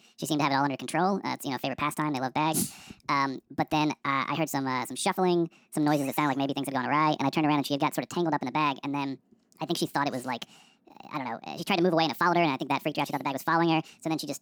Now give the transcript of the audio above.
she seemed to have it all under control uh, It's you know a favorite pastime they love bags um but then uh, i heard some uh some shuffling some noises that sounded like maybe things had gone awry and i turned around and she had got sort of tangled up in the bag and then i think she thought it was like I don't know she tried to move away and it followed her and I think that freaked her out. she thought the bag was following her so then she just